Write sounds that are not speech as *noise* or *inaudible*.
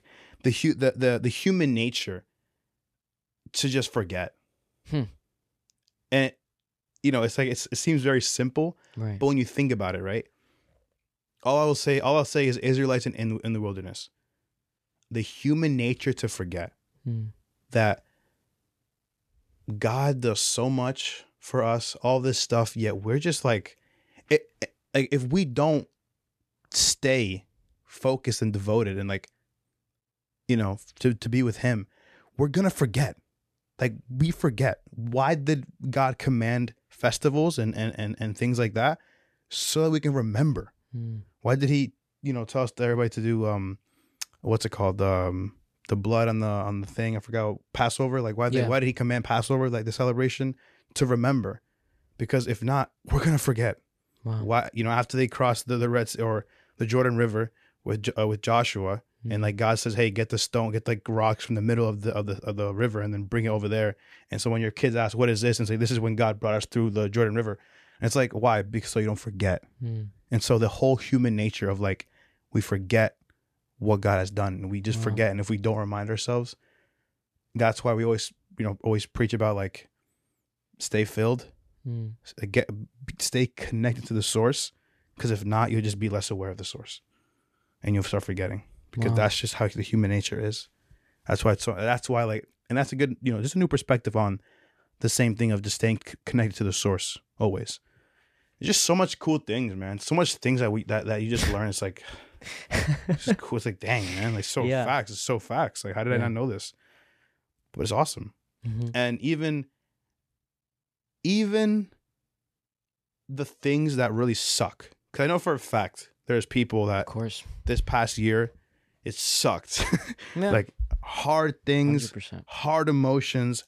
the, the, the, the human nature to just forget. Hmm. And you know, it's like, it's, it seems very simple, right. but when you think about it, right. All I will say, all I'll say is Israelites in, in the wilderness, the human nature to forget hmm. that, god does so much for us all this stuff yet we're just like it, it, if we don't stay focused and devoted and like you know to, to be with him we're gonna forget like we forget why did god command festivals and and and, and things like that so that we can remember mm. why did he you know tell us everybody to do um what's it called um the blood on the on the thing. I forgot Passover. Like why did yeah. they, why did he command Passover, like the celebration to remember? Because if not, we're gonna forget. Wow. Why you know after they crossed the the red sea or the Jordan River with uh, with Joshua mm-hmm. and like God says, hey, get the stone, get the, like rocks from the middle of the of the of the river and then bring it over there. And so when your kids ask, what is this, and say like, this is when God brought us through the Jordan River, and it's like why? Because so you don't forget. Mm-hmm. And so the whole human nature of like we forget. What God has done, and we just wow. forget. And if we don't remind ourselves, that's why we always, you know, always preach about like stay filled, mm. get, stay connected to the source. Because if not, you'll just be less aware of the source and you'll start forgetting because wow. that's just how the human nature is. That's why it's so, that's why, like, and that's a good, you know, just a new perspective on the same thing of just staying c- connected to the source always. It's Just so much cool things, man. So much things that we that, that you just *laughs* learn. It's like, *laughs* like, it's just cool it's like dang man like so yeah. facts it's so facts like how did yeah. i not know this but it's awesome mm-hmm. and even even the things that really suck because i know for a fact there's people that of course this past year it sucked yeah. *laughs* like hard things 100%. hard emotions